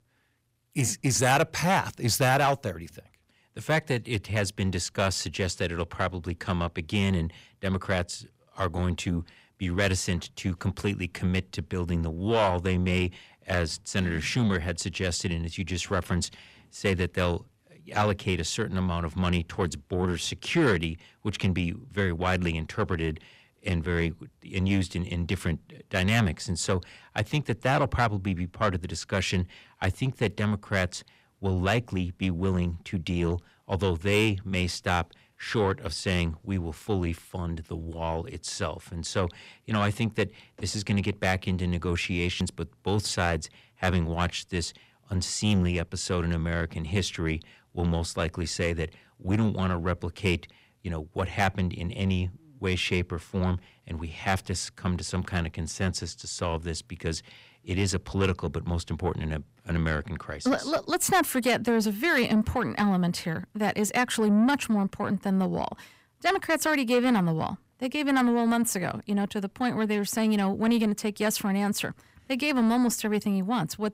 Is, is that a path? Is that out there, do you think? The fact that it has been discussed suggests that it will probably come up again, and Democrats are going to be reticent to completely commit to building the wall. They may, as Senator Schumer had suggested and as you just referenced, say that they will allocate a certain amount of money towards border security, which can be very widely interpreted. And very and used in in different dynamics, and so I think that that'll probably be part of the discussion. I think that Democrats will likely be willing to deal, although they may stop short of saying we will fully fund the wall itself. And so, you know, I think that this is going to get back into negotiations. But both sides, having watched this unseemly episode in American history, will most likely say that we don't want to replicate, you know, what happened in any. Way, shape, or form, and we have to come to some kind of consensus to solve this because it is a political, but most important, in a, an American crisis. Let, let, let's not forget there is a very important element here that is actually much more important than the wall. Democrats already gave in on the wall; they gave in on the wall months ago. You know, to the point where they were saying, "You know, when are you going to take yes for an answer?" They gave him almost everything he wants. What